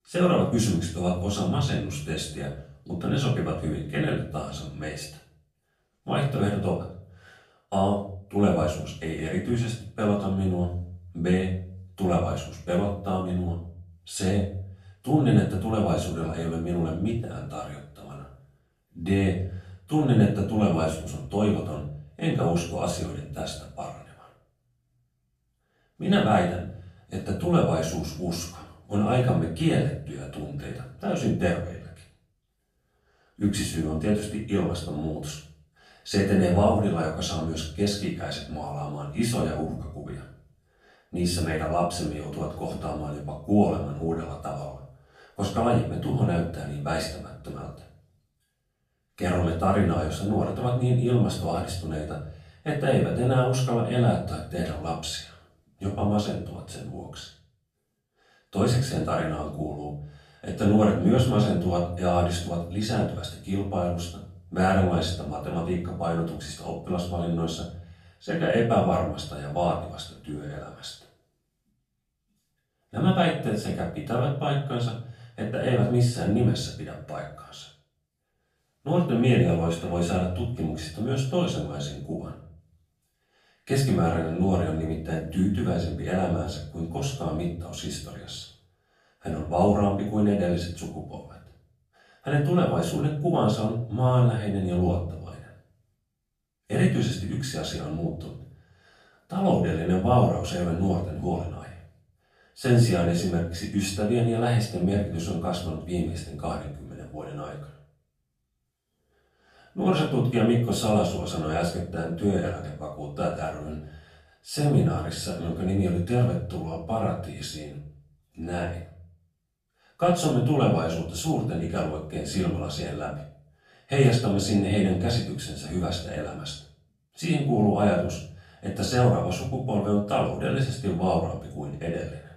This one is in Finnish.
Seuraavat kysymykset ovat osa masennustestiä, mutta ne sopivat hyvin kenelle tahansa meistä. Vaihtoehdot ovat A. Tulevaisuus ei erityisesti pelota minua. B. Tulevaisuus pelottaa minua. C. Tunnen, että tulevaisuudella ei ole minulle mitään tarjottavana. D. Tunnen, että tulevaisuus on toivoton, enkä usko asioiden tästä paranevan. Minä väitän, että tulevaisuususko on aikamme kiellettyjä tunteita täysin terveilläkin. Yksi syy on tietysti ilmastonmuutos. Se etenee vauhdilla, joka saa myös keskikäiset maalaamaan isoja uhkakuvia. Niissä meidän lapsemme joutuvat kohtaamaan jopa kuoleman uudella tavalla, koska lajimme tuho näyttää niin väistämättömältä. Kerromme tarinaa, jossa nuoret ovat niin ilmastoahdistuneita, että eivät enää uskalla elää tai tehdä lapsia. Jopa masentuvat sen vuoksi. Toisekseen tarinaan kuuluu, että nuoret myös masentuvat ja ahdistuvat lisääntyvästä kilpailusta, vääränlaisista matematiikkapainotuksista oppilasvalinnoissa sekä epävarmasta ja vaativasta työelämästä. Nämä väitteet sekä pitävät paikkansa, että eivät missään nimessä pidä paikkaansa. Nuorten mielialoista voi saada tutkimuksista myös toisenlaisen kuvan. Keskimääräinen nuori on nimittäin tyytyväisempi elämäänsä kuin koskaan mittaushistoriassa. Hän on vauraampi kuin edelliset sukupolvet. Hänen tulevaisuuden kuvansa on maanläheinen ja luottavainen. Erityisesti yksi asia on muuttunut. Taloudellinen vauraus ei ole nuorten huolenaihe. Sen sijaan esimerkiksi ystävien ja läheisten merkitys on kasvanut viimeisten 20 vuoden aikana. Nuorisotutkija Mikko Salasuo sanoi äskettäin työeläkevakuuttajat ryn seminaarissa, jonka nimi oli Tervetuloa paratiisiin, näin. Katsomme tulevaisuutta suurten ikäluokkeen silmälasien läpi heijastamme sinne heidän käsityksensä hyvästä elämästä. Siihen kuuluu ajatus, että seuraava sukupolvi on taloudellisesti vauraampi kuin edellinen.